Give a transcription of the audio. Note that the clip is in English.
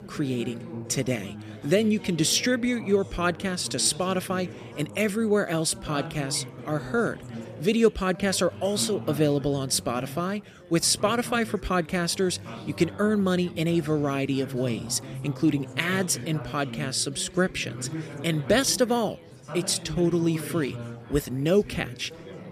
creating today. Then you can distribute your podcast to Spotify and everywhere else podcasts are heard. Video podcasts are also available on Spotify. With Spotify for Podcasters, you can earn money in a variety of ways, including ads and podcast subscriptions. And best of all, it's totally free with no catch.